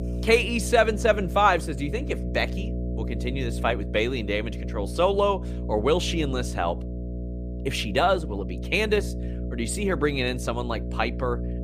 KE775 says, Do you think if Becky will continue this fight with Bailey and damage control solo, or will she enlist help? If she does, will it be Candace, or do you see her bringing in someone like Piper